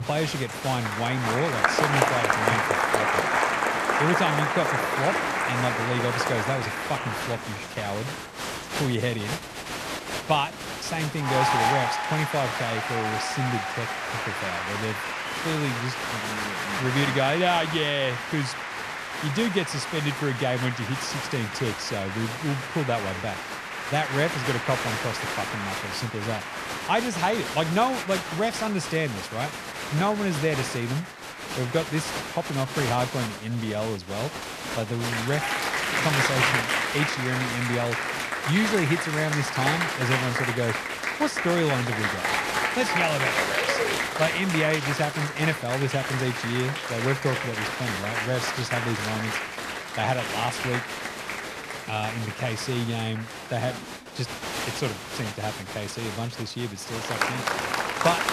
players should get fined way more, like 75 grand for flopping. Every time you cop a flop and, like, the league office goes, that was a fucking flop, you coward, pull your head in. But same thing goes for the refs 25K for a rescinded technical foul where they've clearly just reviewed it. And- reviewed yeah. a guy. Oh, yeah, because you do get suspended for a game once you hit 16 ticks. So we'll pull that one back. That ref has got to cop one across the fucking knuckles. Simple as that. I just hate it. Like no like refs understand this, right? No one is there to see them. We've got this popping off pretty hardcore in the NBL as well. Like the ref conversation each year in the NBL usually hits around this time as everyone sort of goes, What storylines have we got? Let's yell about the refs. Like NBA, this happens. NFL, this happens each year. Like we've talked about this plenty, right? Refs just have these moments. They had it last week, uh, in the KC game. They had it sort of seems to happen in KC a bunch this year, but still sucked in. But